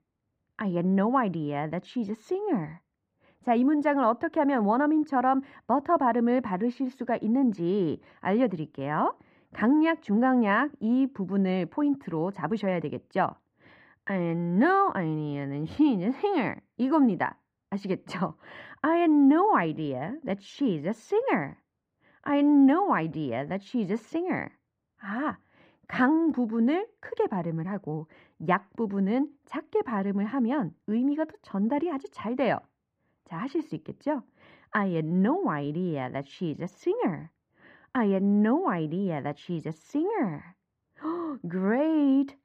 I had no idea that she's a singer. 자이 문장을 어떻게 하면 원어민처럼 버터 발음을 바르실 수가 있는지 알려드릴게요. 강약 중강약 이 부분을 포인트로 잡으셔야 되겠죠. I had no idea that she's a singer. 이겁니다. 아시겠죠? I had no idea that she's a singer. I had no idea that she's a singer. 아. 강 부분을 크게 발음을 하고 약 부분은 작게 발음을 하면 의미가 더 전달이 아주 잘돼요. 자 하실 수 있겠죠? I had no idea that she's a singer. I had no idea that she's a singer. great!